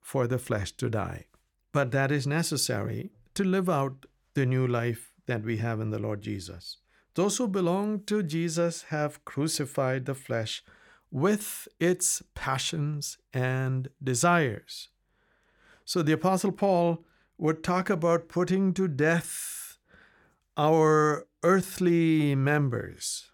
for the flesh to die. But that is necessary to live out the new life that we have in the Lord Jesus. Those who belong to Jesus have crucified the flesh with its passions and desires. So the Apostle Paul. Would we'll talk about putting to death our earthly members.